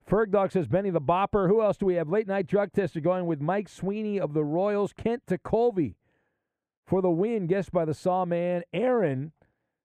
Dog says Benny the Bopper. Who else do we have? Late night drug tester going with Mike Sweeney of the Royals. Kent to Colby. For the win, guessed by the Saw Man, Aaron,